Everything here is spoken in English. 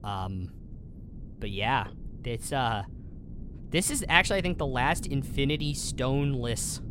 Um, but yeah, it's... Uh, this is actually, I think, the last Infinity Stoneless